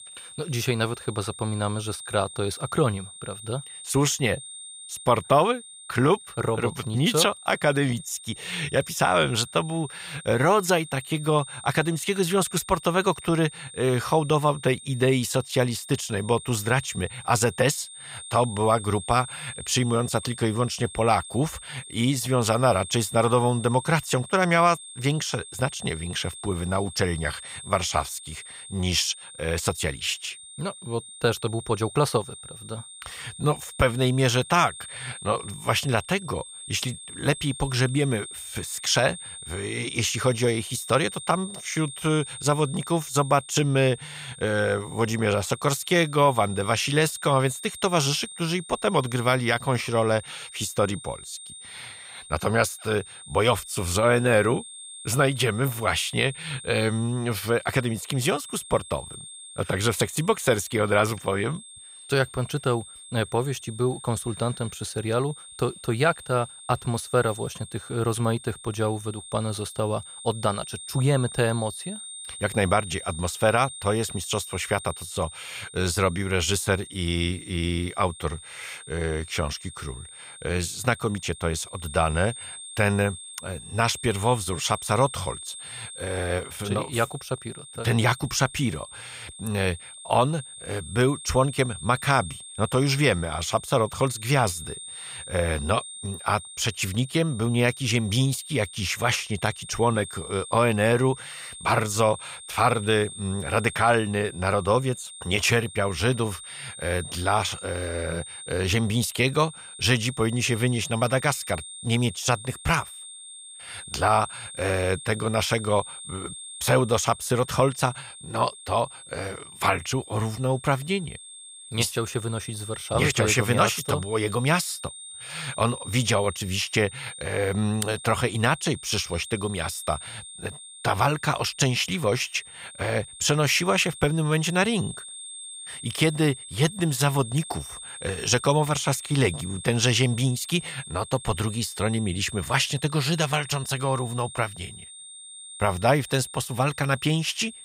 No, dzisiaj nawet chyba zapominamy, że SKR to jest akronim, prawda? Słusznie. Sportowy? Klub robotniczo akademicki. Ja pisałem, że to był rodzaj takiego akademickiego związku sportowego, który hołdował tej idei socjalistycznej, bo tu zdraćmy AZS to była grupa przyjmująca tylko i wyłącznie Polaków i związana raczej z narodową demokracją, która miała większe, znacznie większe wpływy na uczelniach warszawskich niż socjaliści. No, bo też to był podział klasowy, prawda? No, w pewnej mierze tak. No, właśnie dlatego, jeśli lepiej pogrzebiemy w skrze, w, jeśli chodzi o jej historię, to tam wśród y, zawodników zobaczymy y, Włodzimierza Sokorskiego, Wandę Wasileską, a więc tych towarzyszy, którzy i potem odgrywali jakąś rolę w historii Polski. Natomiast y, bojowców z ONR-u znajdziemy właśnie y, w Akademickim Związku Sportowym. A także w sekcji bokserskiej, od razu powiem. To jak pan czytał powieść i był konsultantem przy serialu, to, to jak ta atmosfera, właśnie tych rozmaitych podziałów, według pana, została oddana? Czy czujemy te emocje? Jak najbardziej. Atmosfera to jest Mistrzostwo Świata, to co zrobił reżyser i, i autor książki Król. Znakomicie to jest oddane. Ten Nasz pierwowzór, szapsa Rotholz. E, Jakub Szapiro? Tak? Ten Jakub Szapiro. E, on e, był członkiem makabi, no to już wiemy, a szapsa Rotholz gwiazdy. E, no, a przeciwnikiem był niejaki Ziembiński, jakiś właśnie taki członek e, ONR-u, bardzo twardy, m, radykalny narodowiec, nie cierpiał Żydów e, dla e, Ziembińskiego, Żydzi powinni się wynieść na Madagaskar, nie mieć żadnych praw. Dla e, tego naszego pseudo-sapy no to e, walczył o równouprawnienie. Nie chciał się wynosić z Warszawy. Nie chciał się wynosić, miasto? to było jego miasto. On widział oczywiście e, trochę inaczej przyszłość tego miasta. Ta walka o szczęśliwość e, przenosiła się w pewnym momencie na ring. I kiedy jednym z zawodników rzekomo warszawski legił, ten Rzaziembiński, no to po drugiej stronie mieliśmy właśnie tego Żyda walczącego o równouprawnienie. Prawda i w ten sposób walka na pięści